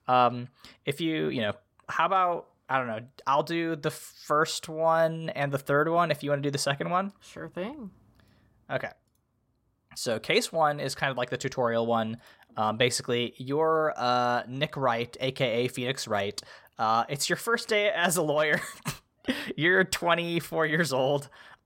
Um if you you know, how about I don't know, I'll do the first one and the third one if you want to do the second one? Sure thing. Okay. So case one is kind of like the tutorial one. Um, basically, you're uh, Nick Wright, aka Phoenix Wright. Uh, it's your first day as a lawyer. you're 24 years old